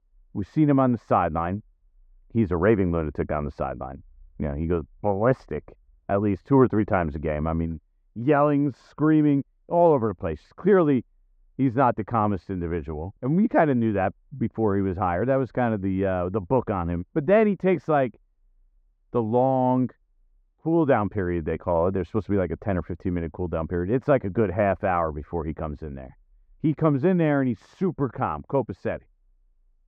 seen him on the sideline. He's a raving lunatic on the sideline. You know, he goes ballistic. At least two or three times a game. I mean, yelling, screaming, all over the place. Clearly, he's not the calmest individual. And we kind of knew that before he was hired. That was kind of the uh, the book on him. But then he takes like the long cool-down period, they call it. There's supposed to be like a 10 or 15-minute cool-down period. It's like a good half hour before he comes in there. He comes in there and he's super calm, copacetic.